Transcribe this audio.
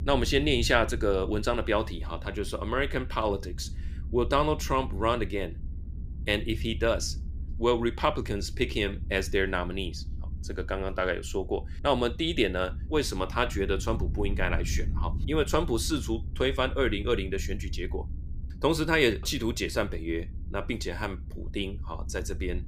那我们先念一下这个文章的标题哈，他就说：American politics will Donald Trump run again, and if he does, will Republicans pick him as their nominees？这个刚刚大概有说过。那我们第一点呢，为什么他觉得川普不应该来选哈？因为川普试图推翻二零二零的选举结果，同时他也企图解散北约，那并且和普京哈在这边